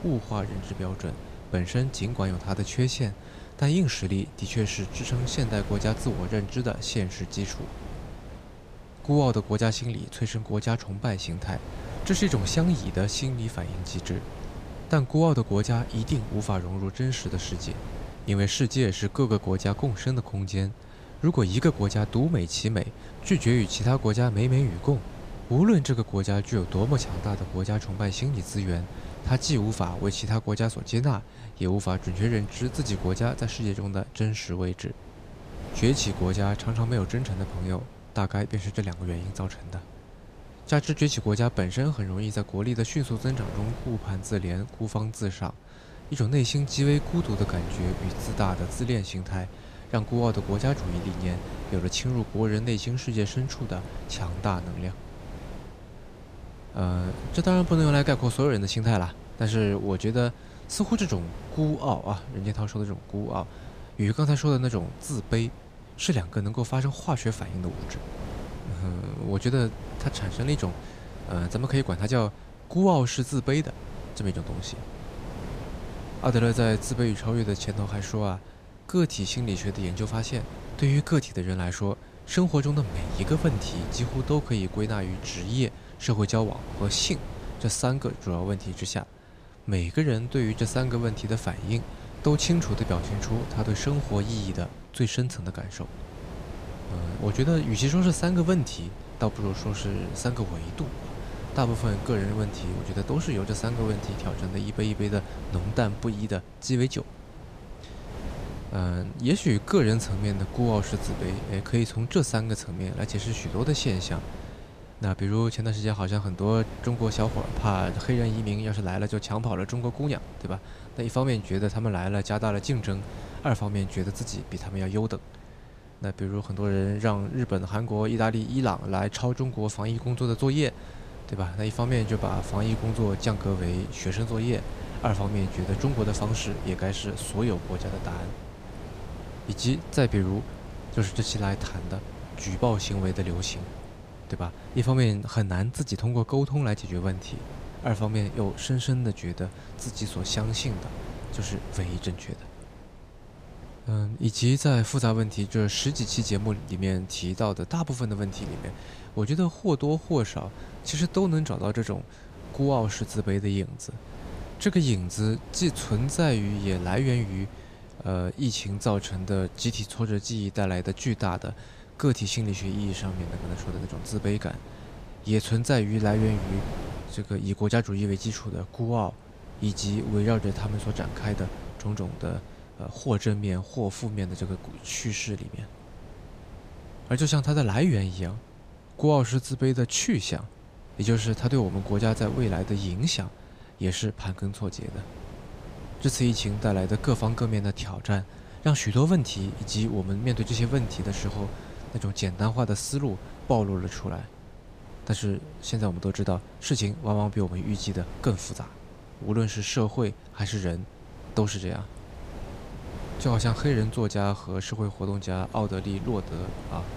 物化认知标准，本身尽管有它的缺陷，但硬实力的确是支撑现代国家自我认知的现实基础。孤傲的国家心理催生国家崇拜形态，这是一种相倚的心理反应机制。但孤傲的国家一定无法融入真实的世界，因为世界是各个国家共生的空间。如果一个国家独美其美，拒绝与其他国家美美与共。无论这个国家具有多么强大的国家崇拜心理资源，它既无法为其他国家所接纳，也无法准确认知自己国家在世界中的真实位置。崛起国家常常没有真诚的朋友，大概便是这两个原因造成的。加之崛起国家本身很容易在国力的迅速增长中顾盼自怜、孤芳自赏，一种内心极为孤独的感觉与自大的自恋心态，让孤傲的国家主义理念有了侵入国人内心世界深处的强大能量。呃，这当然不能用来概括所有人的心态啦，但是我觉得似乎这种孤傲啊，任建涛说的这种孤傲，与刚才说的那种自卑，是两个能够发生化学反应的物质。嗯、呃，我觉得它产生了一种，呃，咱们可以管它叫孤傲是自卑的这么一种东西。阿德勒在《自卑与超越》的前头还说啊。个体心理学的研究发现，对于个体的人来说，生活中的每一个问题几乎都可以归纳于职业、社会交往和性这三个主要问题之下。每个人对于这三个问题的反应，都清楚的表现出他对生活意义的最深层的感受。嗯，我觉得与其说是三个问题，倒不如说是三个维度啊。大部分个人问题，我觉得都是由这三个问题调成的一杯一杯的浓淡不一的鸡尾酒。嗯，也许个人层面的孤傲是自卑，哎，可以从这三个层面来解释许多的现象。那比如前段时间，好像很多中国小伙儿怕黑人移民要是来了就抢跑了中国姑娘，对吧？那一方面觉得他们来了加大了竞争，二方面觉得自己比他们要优等。那比如很多人让日本、韩国、意大利、伊朗来抄中国防疫工作的作业，对吧？那一方面就把防疫工作降格为学生作业，二方面觉得中国的方式也该是所有国家的答案。以及再比如，就是这期来谈的举报行为的流行，对吧？一方面很难自己通过沟通来解决问题，二方面又深深的觉得自己所相信的就是唯一正确的。嗯，以及在复杂问题这十几期节目里面提到的大部分的问题里面，我觉得或多或少其实都能找到这种孤傲式自卑的影子。这个影子既存在于，也来源于。呃，疫情造成的集体挫折记忆带来的巨大的个体心理学意义上面的，刚才说的那种自卑感，也存在于来源于这个以国家主义为基础的孤傲，以及围绕着他们所展开的种种的呃或正面或负面的这个叙事里面。而就像它的来源一样，孤傲是自卑的去向，也就是它对我们国家在未来的影响，也是盘根错节的。这次疫情带来的各方各面的挑战，让许多问题以及我们面对这些问题的时候那种简单化的思路暴露了出来。但是现在我们都知道，事情往往比我们预计的更复杂，无论是社会还是人，都是这样。就好像黑人作家和社会活动家奥德利·洛德啊